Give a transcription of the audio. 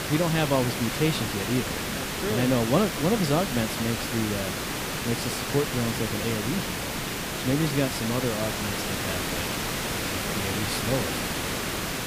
We don't have all his mutations yet either. That's true. And I know one of, one of his augments makes the, uh, makes the support drones like an AoE heal. So maybe he's got some other augments that have like like AoE slow or something.